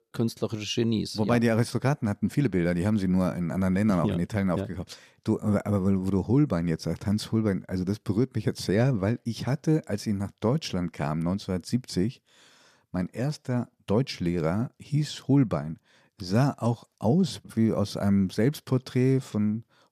künstlerische Genies. Wobei ja. die Aristokraten hatten viele Bilder, die haben sie nur in anderen Ländern, auch ja. in Italien, ja. aufgekauft. Ja. Aber, aber wo du Holbein jetzt sagst, Hans Holbein, also das berührt mich jetzt sehr, weil ich hatte, als ich nach Deutschland kam, 1970, mein erster Deutschlehrer hieß Holbein. Sah auch aus wie aus einem Selbstporträt von